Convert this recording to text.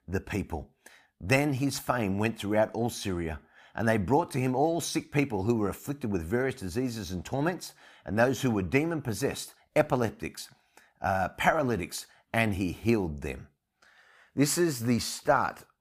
the people then his fame went throughout all syria and they brought to him all sick people who were afflicted with various diseases and torments and those who were demon-possessed epileptics uh, paralytics and he healed them this is the start